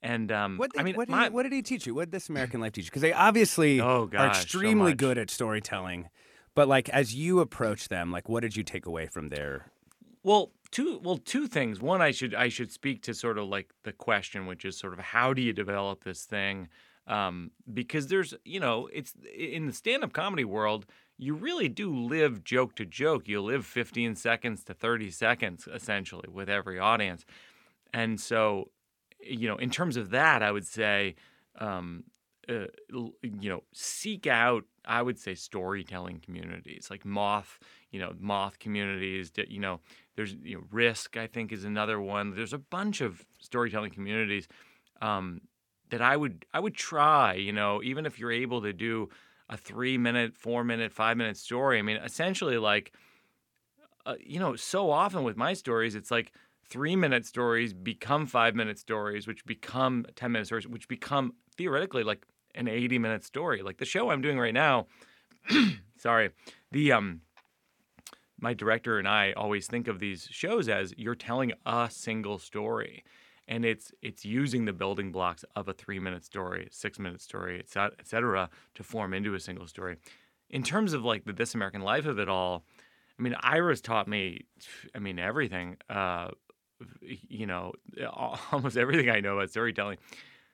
and um, what did, I mean, what did, my, what did he teach you? What did This American Life teach you? Because they obviously oh gosh, are extremely so good at storytelling, but like as you approach them, like what did you take away from their Well. Two, well two things one i should I should speak to sort of like the question which is sort of how do you develop this thing um, because there's you know it's in the stand-up comedy world you really do live joke to joke you live 15 seconds to 30 seconds essentially with every audience and so you know in terms of that i would say um, uh, you know, seek out, I would say, storytelling communities like moth, you know, moth communities. That, you know, there's, you know, Risk, I think is another one. There's a bunch of storytelling communities um, that I would, I would try, you know, even if you're able to do a three minute, four minute, five minute story. I mean, essentially, like, uh, you know, so often with my stories, it's like three minute stories become five minute stories, which become 10 minute stories, which become theoretically like, an 80-minute story, like the show I'm doing right now. sorry, the um, my director and I always think of these shows as you're telling a single story, and it's it's using the building blocks of a three-minute story, six-minute story, etc., cetera, et cetera, to form into a single story. In terms of like the This American Life of it all, I mean, Iris taught me. I mean, everything. Uh, you know, almost everything I know about storytelling.